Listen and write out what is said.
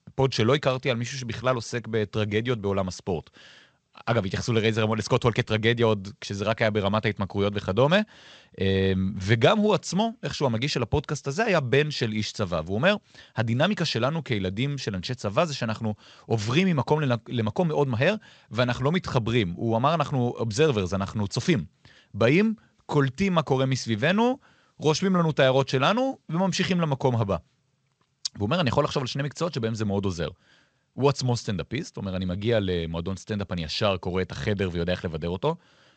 פוד שלא הכרתי על מישהו שבכלל עוסק בטרגדיות בעולם הספורט. אגב, התייחסו לרייזר המודל סקוט הול כטרגדיה עוד כשזה רק היה ברמת ההתמכרויות וכדומה. אה, וגם הוא עצמו, איכשהו המגיש של הפודקאסט הזה, היה בן של איש צבא. והוא אומר, הדינמיקה שלנו כילדים של אנשי צבא זה שאנחנו עוברים ממקום לנק, למקום מאוד מהר ואנחנו לא מתחברים. הוא אמר, אנחנו observers, אנחנו צופים. באים, קולטים מה קורה מסביבנו. רושמים לנו את ההערות שלנו, וממשיכים למקום הבא. והוא אומר, אני יכול לחשוב על שני מקצועות שבהם זה מאוד עוזר. הוא עצמו סטנדאפיסט, הוא אומר, אני מגיע למועדון סטנדאפ, אני ישר קורא את החדר ויודע איך לבדר אותו.